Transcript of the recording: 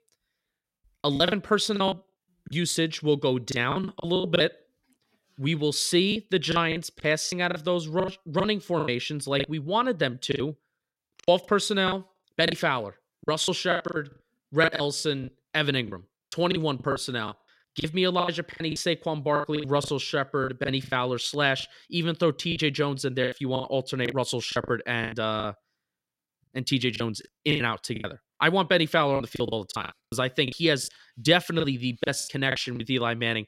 11 personnel usage will go down a little bit we will see the giants passing out of those running formations like we wanted them to 12 personnel Benny Fowler Russell Shepard Rhett Elson, Evan Ingram, 21 personnel. Give me Elijah Penny, Saquon Barkley, Russell Shepard, Benny Fowler, slash, even throw TJ Jones in there if you want to alternate Russell Shepard and uh and TJ Jones in and out together. I want Benny Fowler on the field all the time because I think he has definitely the best connection with Eli Manning